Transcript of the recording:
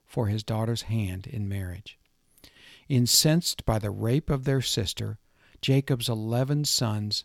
for his daughter's hand in marriage. Incensed by the rape of their sister, Jacob's eleven sons